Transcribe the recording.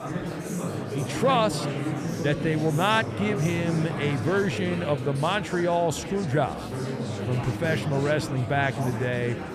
He trusts that they will not give him a version of the Montreal screw job. From professional wrestling back in the day.